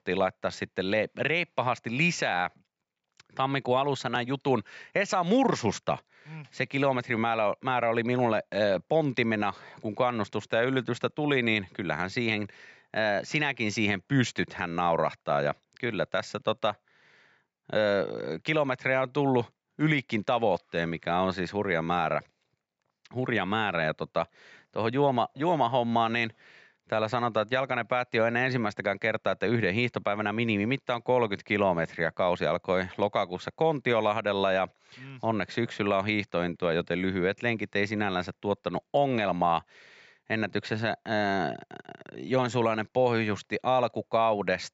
laittaa sitten reippahasti lisää Tammikuun alussa näin jutun Esa Mursusta, se kilometrin määrä oli minulle pontimena, kun kannustusta ja yllytystä tuli, niin kyllähän siihen, sinäkin siihen pystyt, hän naurahtaa. Ja kyllä tässä tota, kilometrejä on tullut ylikin tavoitteen, mikä on siis hurja määrä, hurja määrä. ja tota, tuohon juoma, niin Täällä sanotaan, että jalkainen päätti jo ennen ensimmäistäkään kertaa, että yhden hiihtopäivänä minimimitta on 30 kilometriä. Kausi alkoi lokakuussa Kontiolahdella ja mm. onneksi syksyllä on hiihtointua, joten lyhyet lenkit ei sinällänsä tuottanut ongelmaa. Ennätyksessä join äh, Joensuulainen pohjusti